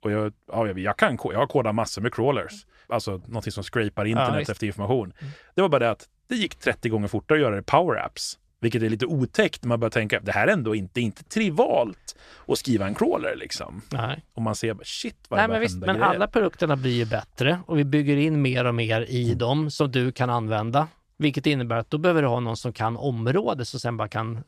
Och jag har ja, jag jag kodat massor med crawlers, alltså någonting som skrapar internet ja, efter information. Det var bara det att det gick 30 gånger fortare att göra det i power-apps, vilket är lite otäckt. Man börjar tänka att det här är ändå inte, är inte trivalt att skriva en crawler, liksom. Om man ser, shit, vad det Nej, Men, visst, men alla produkterna blir ju bättre och vi bygger in mer och mer i mm. dem som du kan använda, vilket innebär att då behöver du ha någon som kan området och sen bara kan